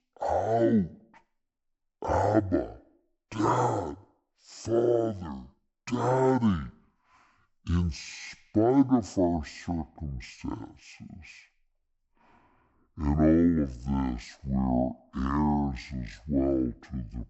out, Abba, Dad, Father, Daddy, in spite of our circumstances. In all of this, we're heirs as well to the